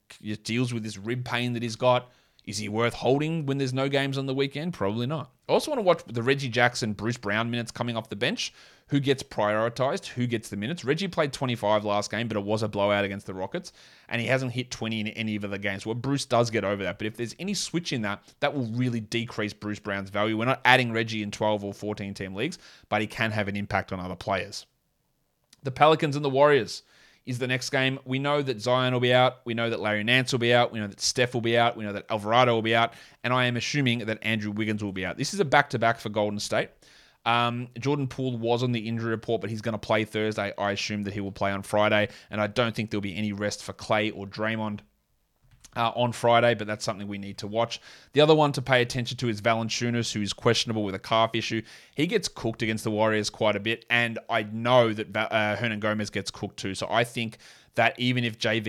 deals with this rib pain that he's got? is he worth holding when there's no games on the weekend probably not i also want to watch the reggie jackson bruce brown minutes coming off the bench who gets prioritised who gets the minutes reggie played 25 last game but it was a blowout against the rockets and he hasn't hit 20 in any of the games well bruce does get over that but if there's any switch in that that will really decrease bruce brown's value we're not adding reggie in 12 or 14 team leagues but he can have an impact on other players the pelicans and the warriors is the next game. We know that Zion will be out. We know that Larry Nance will be out. We know that Steph will be out. We know that Alvarado will be out. And I am assuming that Andrew Wiggins will be out. This is a back to back for Golden State. Um, Jordan Poole was on the injury report, but he's going to play Thursday. I assume that he will play on Friday. And I don't think there'll be any rest for Clay or Draymond. Uh, on Friday, but that's something we need to watch. The other one to pay attention to is Valanciunas, who is questionable with a calf issue. He gets cooked against the Warriors quite a bit, and I know that uh, Hernan Gomez gets cooked too. So I think that even if JV